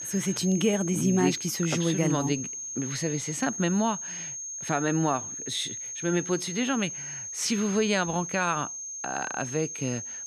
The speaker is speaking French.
Parce que c'est une guerre des images des, qui se joue également. Des, mais vous savez, c'est simple, même moi, enfin, même moi, je ne me mets pas au-dessus des gens, mais si vous voyez un brancard avec.